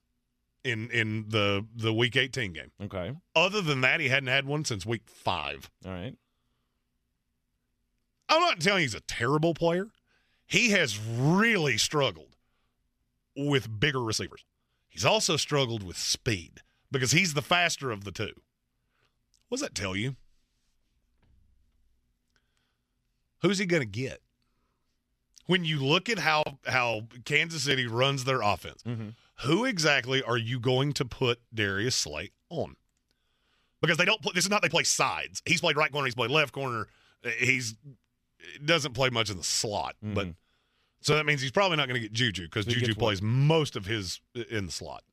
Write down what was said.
in in the the week 18 game. Okay. Other than that, he hadn't had one since week five. All right i'm not telling you he's a terrible player he has really struggled with bigger receivers he's also struggled with speed because he's the faster of the two what does that tell you who's he going to get when you look at how, how kansas city runs their offense mm-hmm. who exactly are you going to put darius slate on because they don't play. This is not they play sides. He's played right corner. He's played left corner. He's doesn't play much in the slot. Mm-hmm. But so that means he's probably not going to get Juju because so Juju plays what? most of his in the slot.